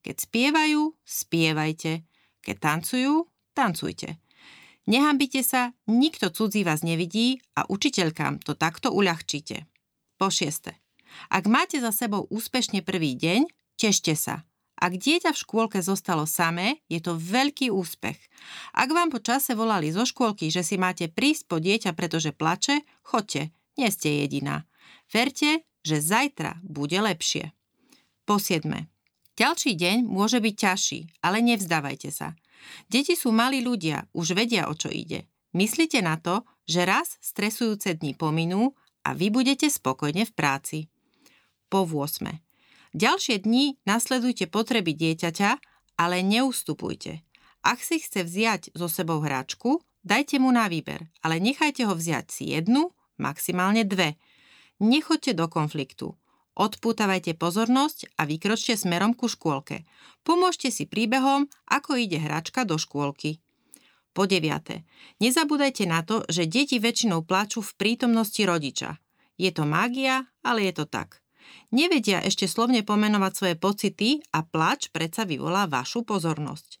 Keď spievajú, spievajte. Keď tancujú, tancujte. Nehambite sa, nikto cudzí vás nevidí a učiteľkám to takto uľahčíte. Po šieste. Ak máte za sebou úspešne prvý deň, tešte sa. Ak dieťa v škôlke zostalo samé, je to veľký úspech. Ak vám po čase volali zo škôlky, že si máte prísť po dieťa, pretože plače, choďte, nie ste jediná. Verte, že zajtra bude lepšie. Po siedme. Ďalší deň môže byť ťažší, ale nevzdávajte sa. Deti sú malí ľudia, už vedia, o čo ide. Myslite na to, že raz stresujúce dni pominú a vy budete spokojne v práci. Po 8. Ďalšie dni nasledujte potreby dieťaťa, ale neustupujte. Ak si chce vziať so sebou hračku, dajte mu na výber, ale nechajte ho vziať si jednu, maximálne dve. Nechoďte do konfliktu. Odpútavajte pozornosť a vykročte smerom ku škôlke. Pomôžte si príbehom, ako ide hračka do škôlky. Po deviate. Nezabúdajte na to, že deti väčšinou plačú v prítomnosti rodiča. Je to mágia, ale je to tak. Nevedia ešte slovne pomenovať svoje pocity a plač predsa vyvolá vašu pozornosť.